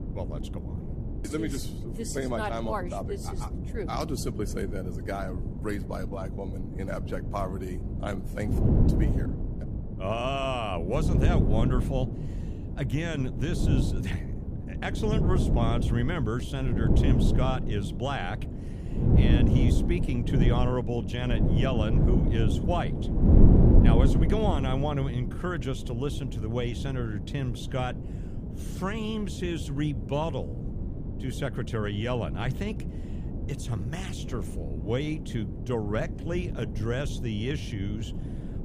well let's go on let me just say this, this is, my time on the, topic. This is I, the truth I, i'll just simply say that as a guy raised by a black woman in abject poverty i'm thankful to be here ah wasn't that wonderful again this is excellent response remember senator tim scott is black and he's speaking to the honorable janet yellen who is white now as we go on i want to encourage us to listen to the way senator tim scott Frames his rebuttal to Secretary Yellen. I think it's a masterful way to directly address the issues